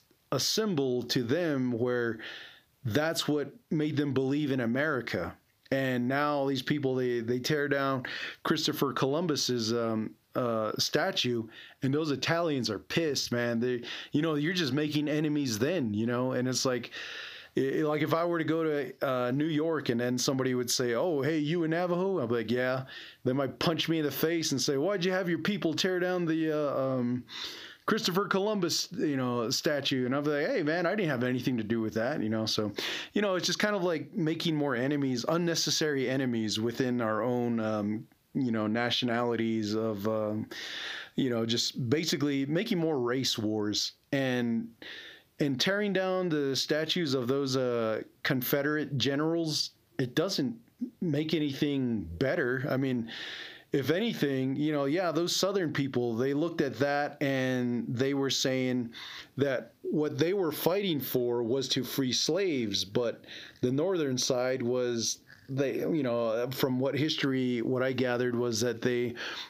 a symbol to them where that's what made them believe in America. And now all these people, they, they tear down Christopher Columbus's, um, uh, statue and those Italians are pissed, man. They, you know, you're just making enemies then, you know? And it's like, it, like if I were to go to, uh, New York and then somebody would say, oh, Hey, you in Navajo? I'll be like, yeah. They might punch me in the face and say, why'd you have your people tear down the, uh, um, christopher columbus you know statue and i'm like hey man i didn't have anything to do with that you know so you know it's just kind of like making more enemies unnecessary enemies within our own um, you know nationalities of uh, you know just basically making more race wars and and tearing down the statues of those uh, confederate generals it doesn't make anything better i mean if anything, you know, yeah, those southern people, they looked at that and they were saying that what they were fighting for was to free slaves, but the northern side was they, you know, from what history what I gathered was that they